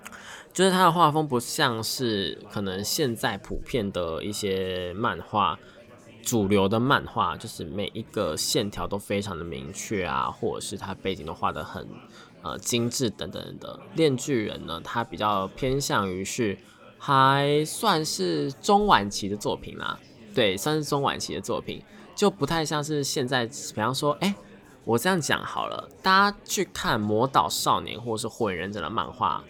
就是他的画风不像是可能现在普遍的一些漫画主流的漫画，就是每一个线条都非常的明确啊，或者是他背景都画的很呃精致等等的。练巨人呢，他比较偏向于是还算是中晚期的作品啦，对，算是中晚期的作品，就不太像是现在，比方说，哎、欸。我这样讲好了，大家去看《魔导少年》或是人者是《火影忍者》的漫画